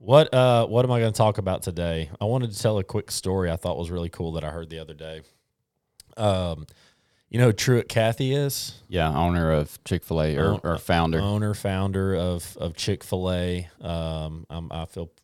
What uh, what am I going to talk about today? I wanted to tell a quick story I thought was really cool that I heard the other day. Um, you know who Truett Cathy is yeah, the owner of Chick Fil A or founder, uh, owner founder of of Chick Fil A. Um, I'm, I feel